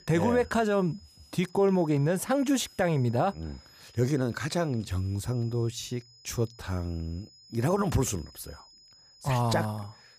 대구 네. 백화점 뒷골목에 있는 상주식당입니다. 음, 여기는 가장 정상도식 추어탕이라고는 볼 수는 없어요. 살짝, 아.